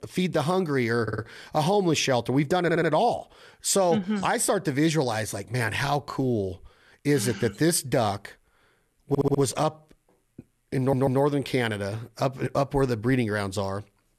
feed the hungry or a homeless shelter. We've done it all. So mm-hmm. I start to visualize, like, man, how cool is it that this duck was up in northern Canada, up up where the breeding grounds are.